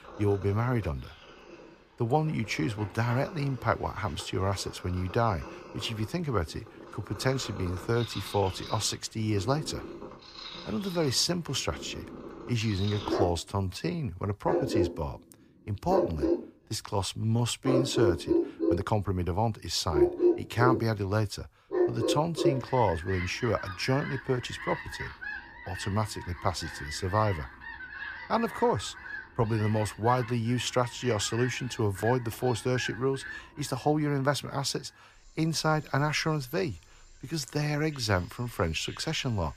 you will be married under the one that you choose will directly impact what happens to your assets when you die which if you think about it could potentially be in 30 40 or 60 years later another very simple strategy is using a clause tontine when a property is bought Importantly, this clause must be inserted when the Compromis de vente is signed. It can't be added later, but the Tontine clause will ensure a jointly purchased property automatically passes to the survivor. And of course, probably the most widely used strategy or solution to avoid the forced airship rules is to hold your investment assets inside an assurance v. Because they are exempt from French succession law